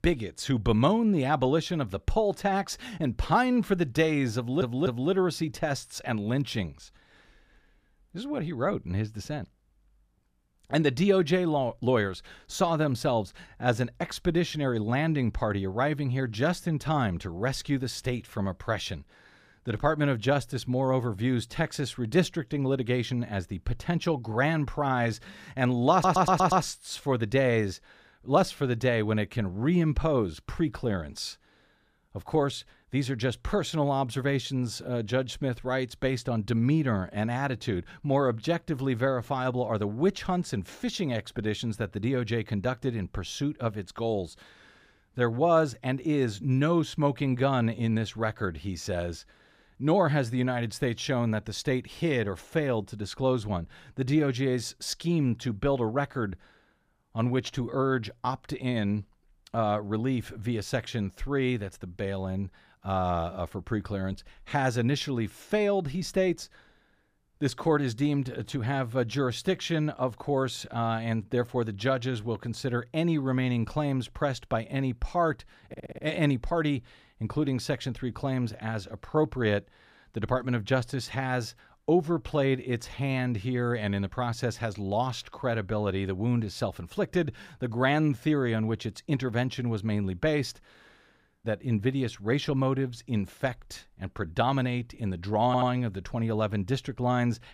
bigots who bemoan the abolition of the poll tax. Tass- and pine for the days of literacy tests and lynchings this is what he wrote in his dissent and the doj law- lawyers saw themselves as an expeditionary landing party arriving here just in time to rescue the state from oppression the department of justice moreover views texas redistricting litigation as the potential grand prize and lusts for the days lusts for the day when it can reimpose preclearance of course, these are just personal observations, uh, Judge Smith writes, based on demeanor and attitude. More objectively verifiable are the witch hunts and fishing expeditions that the DOJ conducted in pursuit of its goals. There was and is no smoking gun in this record, he says. Nor has the United States shown that the state hid or failed to disclose one. The DOJ's scheme to build a record on which to urge opt in. Uh, relief via Section 3, that's the bail in uh, uh, for preclearance, has initially failed, he states. This court is deemed to have a jurisdiction, of course, uh, and therefore the judges will consider any remaining claims pressed by any, part, any party, including Section 3 claims, as appropriate. The Department of Justice has. Overplayed its hand here and in the process has lost credibility. The wound is self inflicted. The grand theory on which its intervention was mainly based, that invidious racial motives infect and predominate in the drawing of the 2011 district lines,